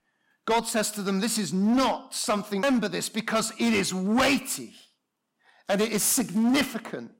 God says to them, This is not something. Remember this because it is weighty and it is